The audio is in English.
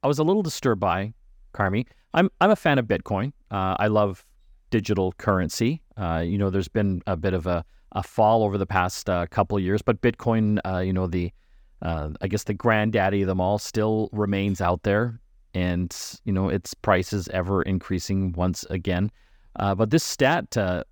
I was a little disturbed by Carmi. I'm, I'm a fan of Bitcoin. Uh, I love digital currency. Uh, you know there's been a bit of a, a fall over the past uh, couple of years, but Bitcoin, uh, you know the uh, I guess the granddaddy of them all still remains out there. And you know, it's prices ever increasing once again., uh, but this stat uh,